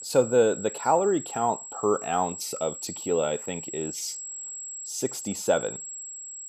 so the the calorie count per ounce of tequila i think is 67